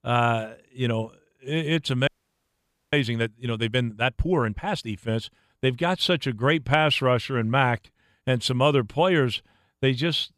you know it's amazing that you know they've been that poor in pass defense they've got such a great pass rusher in mac and some other players they just